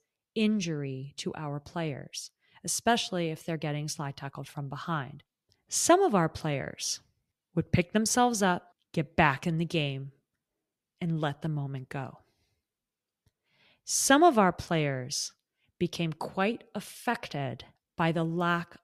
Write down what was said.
injury to our players, especially if they're getting slide tackled from behind. Some of our players would pick themselves up. Get back in the game and let the moment go. Some of our players became quite affected by the lack